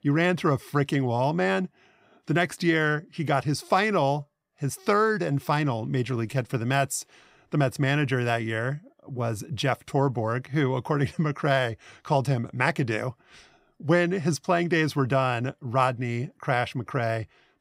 You ran through a freaking wall, man. The next year, he got his final, his third and final major league hit for the Mets. The Mets manager that year, was Jeff Torborg, who, according to McRae, called him McAdoo. When his playing days were done, Rodney Crash McCrae